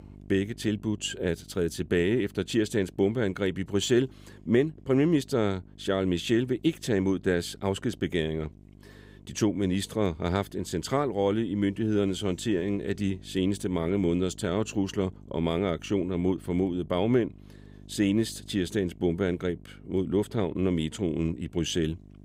begge tilbudt at træde tilbage efter tirsdagens bombeangreb i Bruxelles, men premierminister Charles Michel vil ikke tage imod deres afskedsbegæringer. De to ministre har haft en central rolle i myndighedernes håndtering af de seneste mange måneders terrortrusler og mange aktioner mod formodede bagmænd. Senest tirsdagens bombeangreb mod Lufthavnen og Metroen i Bruxelles.